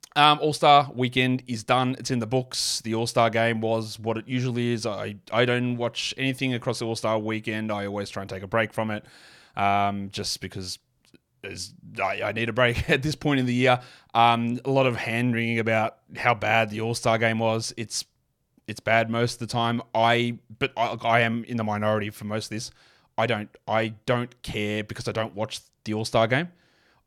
Um, All Star Weekend is done. It's in the books. The All Star Game was what it usually is. I, I don't watch anything across the All Star Weekend. I always try and take a break from it, um, just because I, I need a break at this point in the year. Um, a lot of hand wringing about how bad the All Star Game was. It's it's bad most of the time. I but I, I am in the minority for most of this. I don't I don't care because I don't watch the All Star Game.